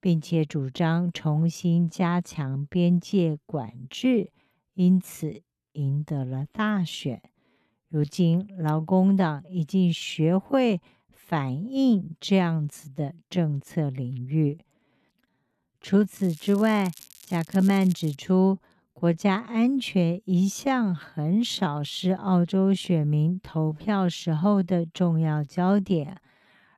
并且主张重新加强边界管制，因此赢得了大选。如今，劳工党已经学会反映这样子的政策领域。除此之外，贾克曼指出，国家安全一向很少是澳洲选民投票时候的重要焦点